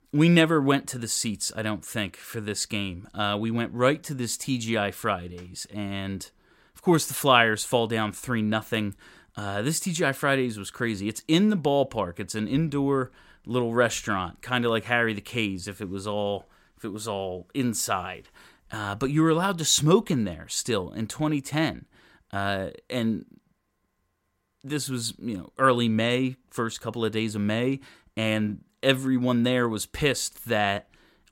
we never went to the seats i don't think for this game uh, we went right to this tgi fridays and of course the flyers fall down three nothing uh, this TGI Fridays was crazy. It's in the ballpark. It's an indoor little restaurant, kind of like Harry the K's, if it was all if it was all inside. Uh, but you were allowed to smoke in there still in 2010, uh, and this was you know early May, first couple of days of May, and everyone there was pissed that